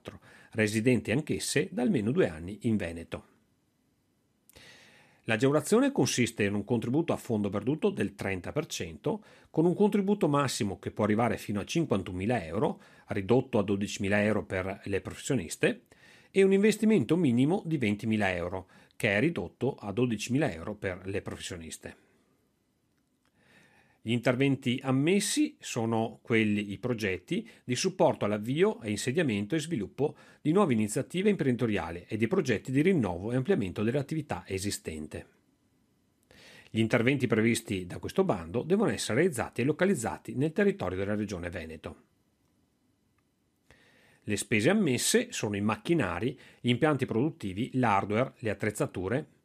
residenti anch'esse da almeno due anni in Veneto. La consiste in un contributo a fondo perduto del 30%, con un contributo massimo che può arrivare fino a 51.000 euro, ridotto a 12.000 euro per le professioniste, e un investimento minimo di 20.000 euro, che è ridotto a 12.000 euro per le professioniste. Gli interventi ammessi sono quelli i progetti di supporto all'avvio e insediamento e sviluppo di nuove iniziative imprenditoriali e di progetti di rinnovo e ampliamento dell'attività esistente. Gli interventi previsti da questo bando devono essere realizzati e localizzati nel territorio della regione Veneto. Le spese ammesse sono i macchinari, gli impianti produttivi, l'hardware, le attrezzature,